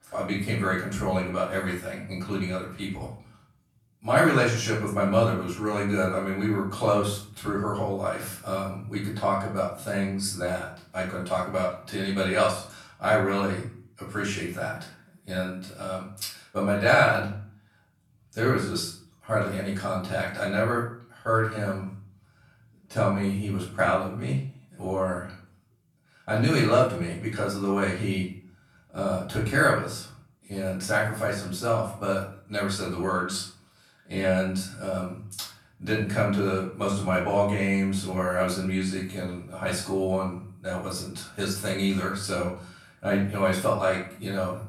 I became very controlling about everything, including other people. My relationship with my mother was really good. I mean, we were close through her whole life. Um, we could talk about things that I couldn't talk about to anybody else. I really appreciate that. And um, but my dad, there was just hardly any contact. I never heard him tell me he was proud of me or. I knew he loved me because of the way he uh, took care of us and sacrificed himself, but never said the words and um, didn't come to most of my ball games or I was in music in high school and that wasn't his thing either. So I you know, always felt like, you know,